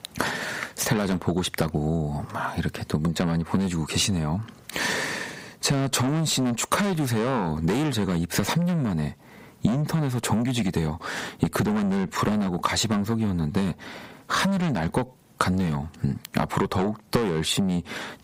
스텔라장 보고 싶다고 막 이렇게 또 문자 많이 보내주고 계시네요. 자, 정훈 씨는 축하해주세요. 내일 제가 입사 3년 만에 인턴에서 정규직이 돼요. 그동안 늘 불안하고 가시방석이었는데 하늘을 날것 같네요. 앞으로 더욱더 열심히